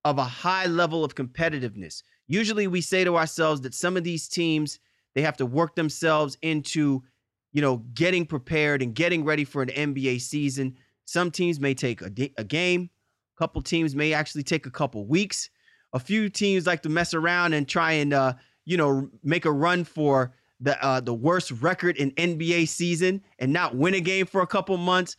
of a high level of competitiveness usually we say to ourselves that some of these teams they have to work themselves into you know getting prepared and getting ready for an nba season some teams may take a, d- a game a couple teams may actually take a couple weeks a few teams like to mess around and try and uh, you know make a run for the, uh, the worst record in nba season and not win a game for a couple months